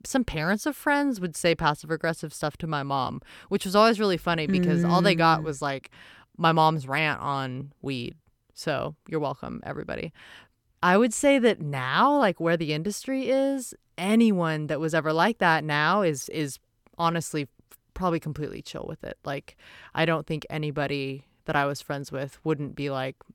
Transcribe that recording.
some parents of friends would say passive aggressive stuff to my mom which was always really funny because mm-hmm. all they got was like my mom's rant on weed so you're welcome everybody i would say that now like where the industry is anyone that was ever like that now is is honestly probably completely chill with it like i don't think anybody that i was friends with wouldn't be like